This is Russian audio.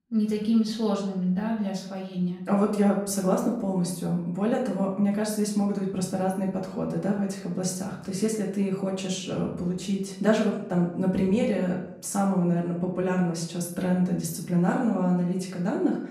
не такими сложными да, для освоения. А вот я согласна полностью. Более того, мне кажется, здесь могут быть просто разные подходы да, в этих областях то есть если ты хочешь получить даже вот там на примере самого наверное популярного сейчас тренда дисциплинарного аналитика данных